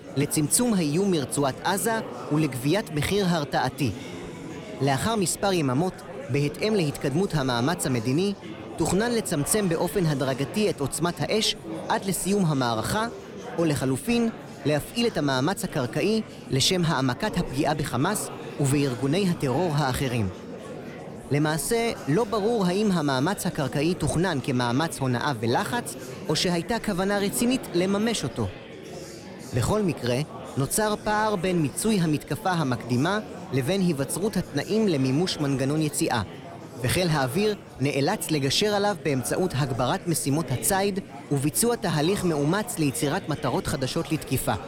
לצמצום האיום מרצועת עזה ולגביית מחיר הרתעתי. לאחר מספר יממות, בהתאם להתקדמות המאמץ המדיני, תוכנן לצמצם באופן הדרגתי את עוצמת האש עד לסיום המערכה, או לחלופין, להפעיל את המאמץ הקרקעי לשם העמקת הפגיעה בחמאס ובארגוני הטרור האחרים. למעשה, לא ברור האם המאמץ הקרקעי תוכנן כמאמץ הונאה ולחץ, או שהייתה כוונה רצינית לממש אותו. בכל מקרה, נוצר פער בין מיצוי המתקפה המקדימה לבין היווצרות התנאים למימוש מנגנון יציאה, וחיל האוויר נאלץ לגשר עליו באמצעות הגברת משימות הציד וביצוע תהליך מאומץ ליצירת מטרות חדשות לתקיפה.